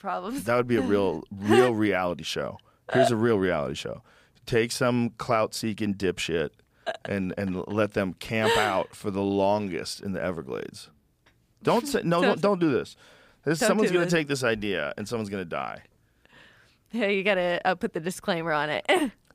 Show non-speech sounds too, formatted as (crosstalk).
problems. That would be a real, real reality (laughs) show. Here's a real reality show. Take some clout-seeking dipshit and and let them camp out for the longest in the Everglades. Don't say no. Don't, don't, t- don't do this. Don't someone's t- going to take this idea and someone's going to die. Yeah, hey, you got to put the disclaimer on it.